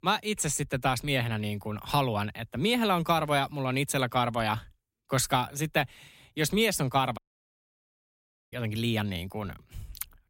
mä itse sitten taas miehenä niin kuin haluan, että miehellä on karvoja, mulla on itsellä karvoja, koska sitten jos mies on karvaton, jotenkin liian niin kuin